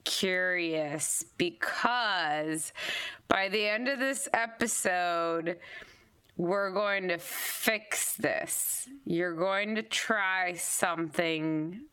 curious because by the end of this episode, we're going to fix this. You're going to try something